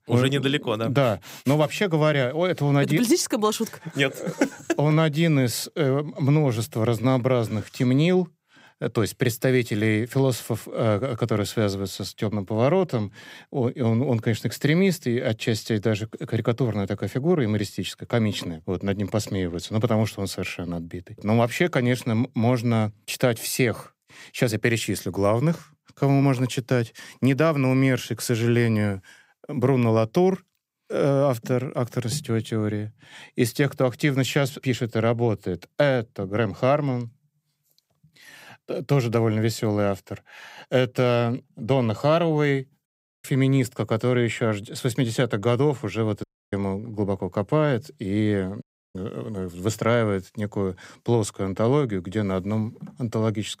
Уже он, недалеко, да? Да. Но вообще говоря... Это, он это один... политическая была шутка? Нет. Он один из множества разнообразных темнил, то есть представителей философов которые связываются с темным поворотом он, он, он конечно экстремист и отчасти даже карикатурная такая фигура юмористическая, комичная вот над ним посмеиваются но ну, потому что он совершенно отбитый но вообще конечно можно читать всех сейчас я перечислю главных кому можно читать недавно умерший к сожалению Бруно Латур автор акттора сетевой теории из тех кто активно сейчас пишет и работает это Грэм харман. Тоже довольно веселый автор. Это Дона Харуэй киберфеминистка, которая еще аж с 80-х годов уже вот эту тему глубоко копает и выстраивает некую плоскую антологию, где на одном